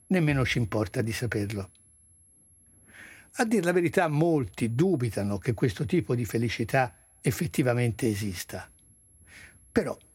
nemmeno ci importa di saperlo. A dir la verità molti dubitano che questo tipo di felicità effettivamente esista. Però